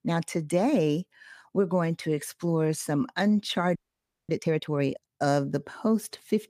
Now, today, we're going to explore some uncharted territory of the post